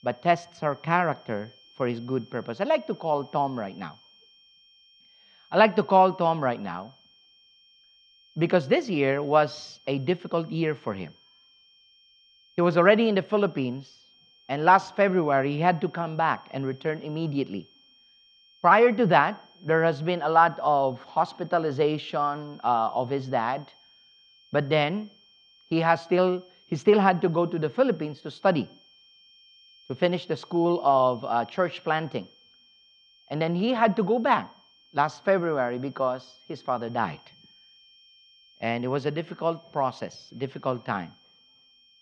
but tests our character for his good purpose. I'd like to call Tom right now. I like to call Tom right now because this year was a difficult year for him. He was already in the Philippines, and last February he had to come back and return immediately. Prior to that, there has been a lot of hospitalization uh, of his dad, but then he has still he still had to go to the Philippines to study to finish the school of uh, church planting. And then he had to go back last February because his father died. And it was a difficult process, a difficult time.